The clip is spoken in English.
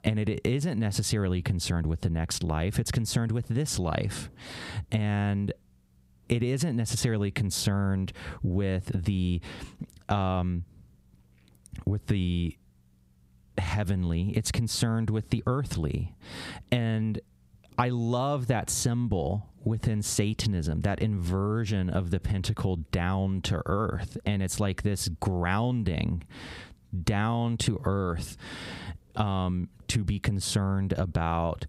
and it isn't necessarily concerned with the next life it's concerned with this life and it isn't necessarily concerned with the um with the heavenly it's concerned with the earthly and i love that symbol Within Satanism, that inversion of the Pentacle down to Earth, and it's like this grounding down to Earth um, to be concerned about